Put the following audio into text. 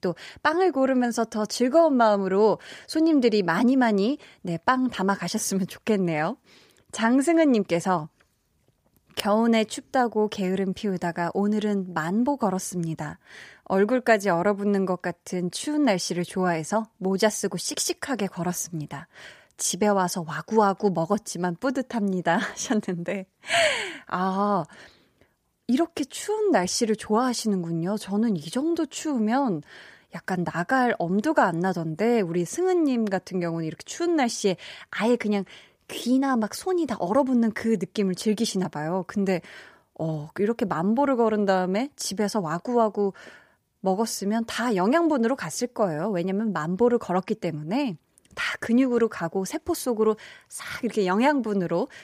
빵을 고르면서 더 즐거운 마음으로 손님들이 많이 많이 네, 빵 담아가셨으면 좋겠네요. 장승은님께서 겨울에 춥다고 게으름 피우다가 오늘은 만보 걸었습니다. 얼굴까지 얼어붙는 것 같은 추운 날씨를 좋아해서 모자 쓰고 씩씩하게 걸었습니다. 집에 와서 와구와구 먹었지만 뿌듯합니다 하셨는데. 아, 이렇게 추운 날씨를 좋아하시는군요. 저는 이 정도 추우면 약간 나갈 엄두가 안 나던데 우리 승은님 같은 경우는 이렇게 추운 날씨에 아예 그냥 귀나 막 손이 다 얼어붙는 그 느낌을 즐기시나 봐요. 근데, 어, 이렇게 만보를 걸은 다음에 집에서 와구와구 먹었으면 다 영양분으로 갔을 거예요. 왜냐면 만보를 걸었기 때문에 다 근육으로 가고 세포 속으로 싹 이렇게 영양분으로